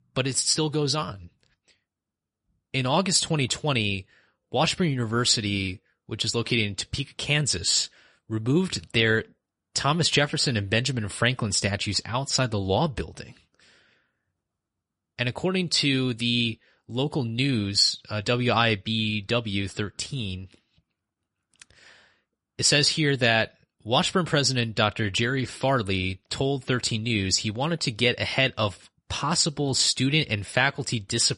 but it still goes on. In August 2020, Washburn University, which is located in Topeka, Kansas, removed their Thomas Jefferson and Benjamin Franklin statues outside the law building. And according to the Local news, uh, WIBW 13. It says here that Washburn president Dr. Jerry Farley told 13 News he wanted to get ahead of possible student and faculty